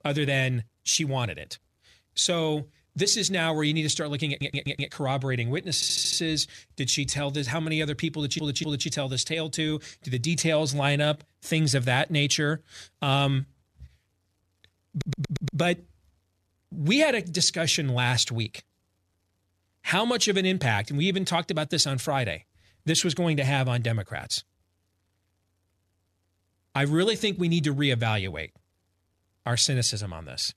other than she wanted it. So. This is now where you need to start looking at corroborating witnesses. Did she tell this? How many other people did she tell this tale to? Do the details line up? Things of that nature. Um, but we had a discussion last week how much of an impact, and we even talked about this on Friday, this was going to have on Democrats. I really think we need to reevaluate our cynicism on this.